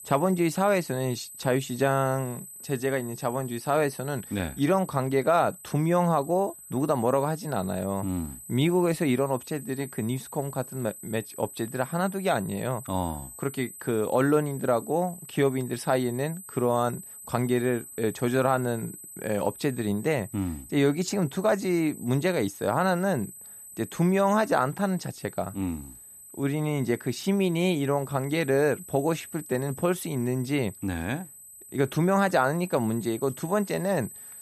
자본주의 사회에서는 자유시장 제재가 있는 자본주의 사회에서는 네. 이런 관계가 두 명하고 누구다 뭐라고 하진 않아요. 음. 미국에서 이런 업체들이 그 뉴스콤 같은 업체들 하나, 두개 아니에요. 어. 그렇게 그 언론인들하고 기업인들 사이에는 그러한 관계를 조절하는 업체들인데 음. 이제 여기 지금 두 가지 문제가 있어요. 하나는 두명 하지 않다는 자체가 음. 우리는 이제 그 시민이 이런 관계를 보고 싶을 때는 볼수 있는지, 네. 이거 두명 하지 않으니까 문제. 이거 두 번째는